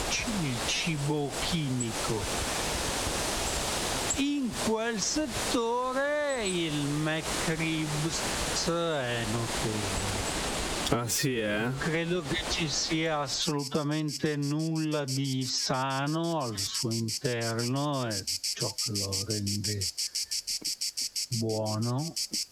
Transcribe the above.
il cibo chimico. In quel settore il McRibs è notevole. Ah sì, eh? Non credo che ci sia assolutamente nulla di sano al suo interno, è ciò che lo rende buono.